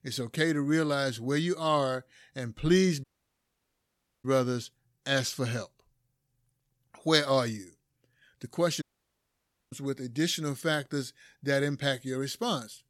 it's okay to realize where you are and please brothers brothers ask for help where are you the question comes with additional factors that impact your response.